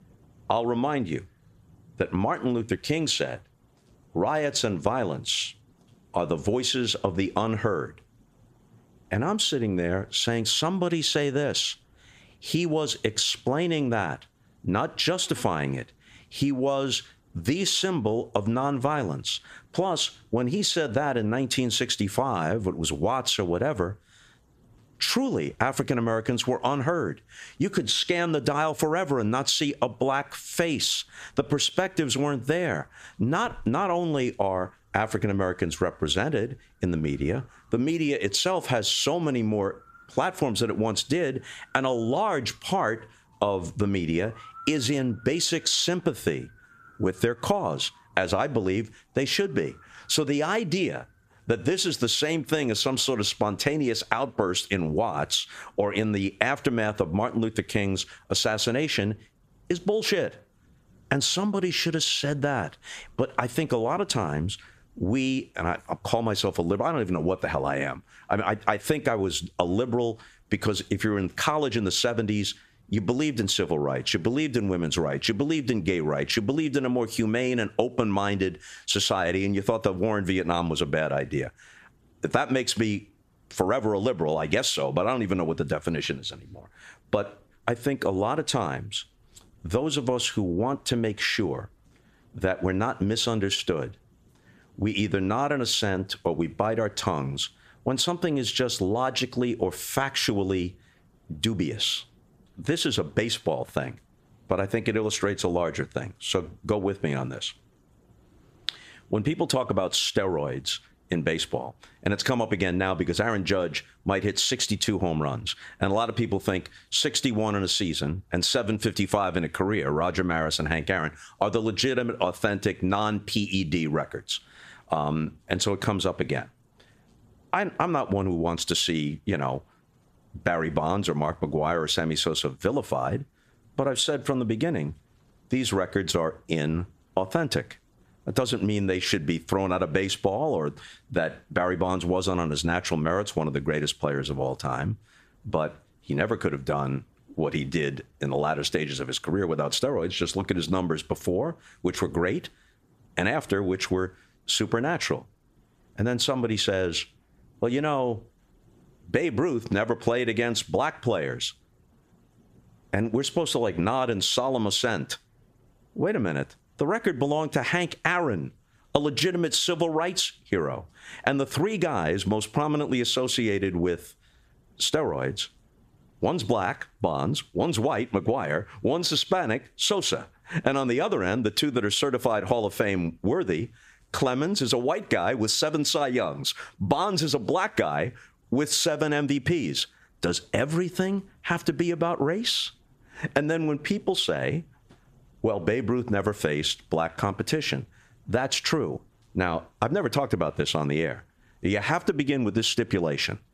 I'll remind you that Martin Luther King said, riots and violence are the voices of the unheard. And I'm sitting there saying, somebody say this. He was explaining that, not justifying it. He was the symbol of nonviolence. Plus, when he said that in 1965, it was Watts or whatever, truly African Americans were unheard. You could scan the dial forever and not see a black face. The perspectives weren't there. Not, not only are African Americans represented in the media, the media itself has so many more platforms than it once did, and a large part of the media is in basic sympathy. With their cause, as I believe they should be. So the idea that this is the same thing as some sort of spontaneous outburst in Watts or in the aftermath of Martin Luther King's assassination is bullshit. And somebody should have said that. But I think a lot of times we, and I I'll call myself a liberal, I don't even know what the hell I am. I, mean, I, I think I was a liberal because if you're in college in the 70s, you believed in civil rights, you believed in women's rights, you believed in gay rights, you believed in a more humane and open-minded society and you thought the war in Vietnam was a bad idea. If that makes me forever a liberal, I guess so, but I don't even know what the definition is anymore. But I think a lot of times those of us who want to make sure that we're not misunderstood, we either nod in assent or we bite our tongues when something is just logically or factually dubious. This is a baseball thing, but I think it illustrates a larger thing. So go with me on this. When people talk about steroids in baseball, and it's come up again now because Aaron Judge might hit 62 home runs. And a lot of people think 61 in a season and 755 in a career, Roger Maris and Hank Aaron, are the legitimate, authentic, non PED records. Um, and so it comes up again. I'm, I'm not one who wants to see, you know, Barry Bonds or Mark McGuire or Sammy Sosa vilified, but I've said from the beginning, these records are inauthentic. That doesn't mean they should be thrown out of baseball or that Barry Bonds wasn't on his natural merits one of the greatest players of all time, but he never could have done what he did in the latter stages of his career without steroids. Just look at his numbers before, which were great, and after, which were supernatural. And then somebody says, well, you know, Babe Ruth never played against black players. And we're supposed to like nod in solemn assent. Wait a minute. The record belonged to Hank Aaron, a legitimate civil rights hero. And the three guys most prominently associated with steroids one's black, Bonds. One's white, McGuire. One's Hispanic, Sosa. And on the other end, the two that are certified Hall of Fame worthy Clemens is a white guy with seven Cy Youngs. Bonds is a black guy. With seven MVPs. Does everything have to be about race? And then when people say, well, Babe Ruth never faced black competition, that's true. Now, I've never talked about this on the air. You have to begin with this stipulation